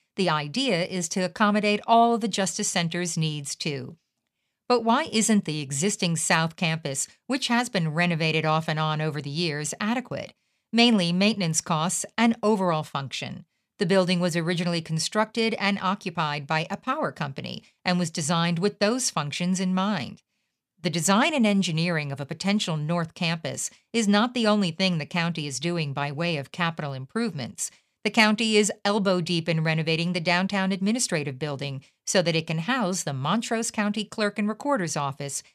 The idea is to accommodate all of the Justice Center's needs too. But why isn't the existing South Campus, which has been renovated off and on over the years, adequate? Mainly maintenance costs and overall function. The building was originally constructed and occupied by a power company and was designed with those functions in mind. The design and engineering of a potential North Campus is not the only thing the county is doing by way of capital improvements. The county is elbow deep in renovating the downtown administrative building so that it can house the Montrose County Clerk and Recorder's Office,